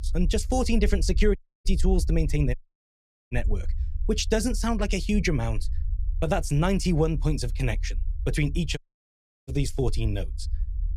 and just 14 different security tools to maintain their network, which doesn't sound like a huge amount, but that's 91 points of connection between each of these 14 nodes.